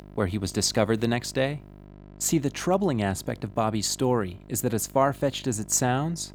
where he was discovered the next day see the troubling aspect of bobby's story is that as far-fetched as it sounds